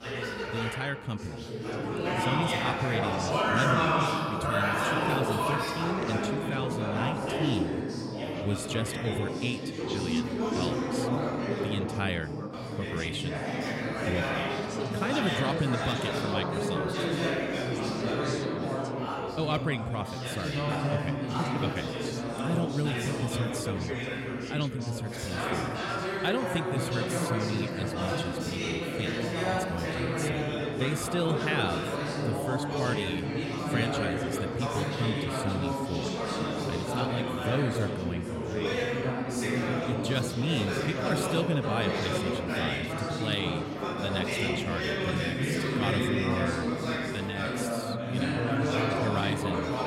the entire company. Sony's operating revenue between 2013 and 2019 was just over eight billion dollars. The entire corporation, globally, kind of a drop yeah, in the bucket for Microsoft. It was their operating profit. Oh, operating profit. Sorry. Yeah. yeah. Okay. okay. Just. I don't really think this hurts Sony. I don't think this hurts PS Five. I don't think this hurts Sony as much as people think it's going to hurt Sony. They still have the first party franchises that people come to sony for right it's not like those are going away it just means people are still going to buy a playstation 5 to play the next uncharted the next god of war the next you know horizon horizon